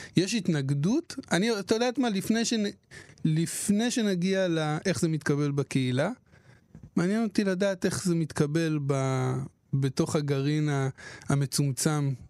יש התנגדות? אני, אתה יודע את יודעת מה, לפני, שנ... לפני שנגיע לאיך לא... זה מתקבל בקהילה, מעניין אותי לדעת איך זה מתקבל ב... בתוך הגרעין המצומצם,